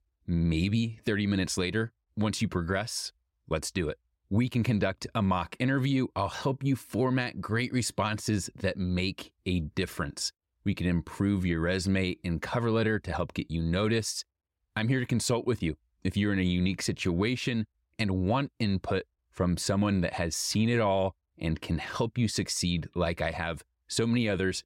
maybe 30 minutes later? Once you progress, let's do it. We can conduct a mock interview. I'll help you format great responses that make a difference. We can improve your resume and cover letter to help get you noticed. I'm here to consult with you. If you're in a unique situation and want input from someone that has seen it all and can help you succeed, like I have so many others,